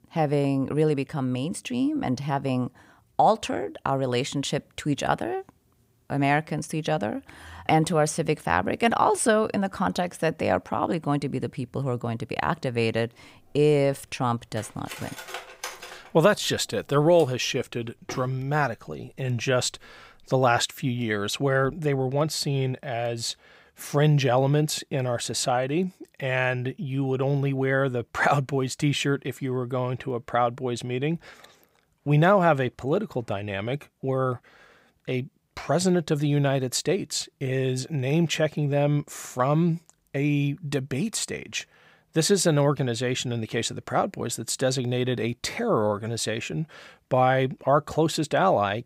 Having really become mainstream and having altered our relationship to each other, Americans to each other, and to our civic fabric, and also in the context that they are probably going to be the people who are going to be activated if Trump does not win. Well, that's just it. Their role has shifted dramatically in just the last few years, where they were once seen as. Fringe elements in our society, and you would only wear the Proud Boys t shirt if you were going to a Proud Boys meeting. We now have a political dynamic where a president of the United States is name checking them from a debate stage. This is an organization, in the case of the Proud Boys, that's designated a terror organization by our closest ally,